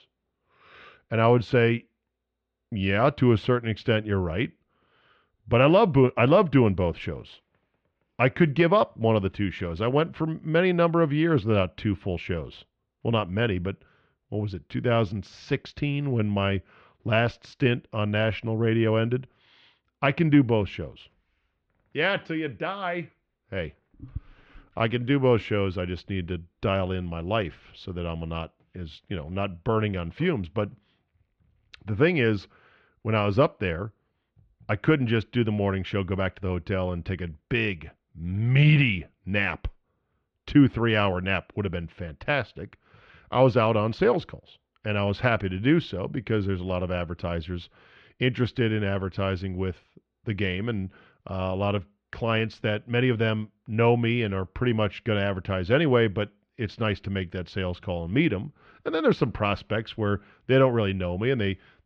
and i would say yeah to a certain extent you're right but I love I love doing both shows. I could give up one of the two shows. I went for many number of years without two full shows. Well not many, but what was it 2016 when my last stint on National Radio ended. I can do both shows. Yeah, till you die. Hey. I can do both shows. I just need to dial in my life so that I'm not is, you know, not burning on fumes, but the thing is when I was up there I couldn't just do the morning show, go back to the hotel and take a big meaty nap. 2-3 hour nap would have been fantastic. I was out on sales calls and I was happy to do so because there's a lot of advertisers interested in advertising with the game and uh, a lot of clients that many of them know me and are pretty much going to advertise anyway, but it's nice to make that sales call and meet them. And then there's some prospects where they don't really know me and they